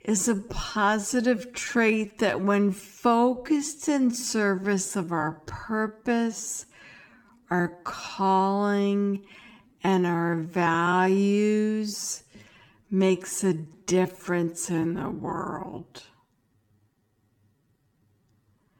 is a positive trait that when focused in service of our purpose, our calling, and our values makes a difference in the world.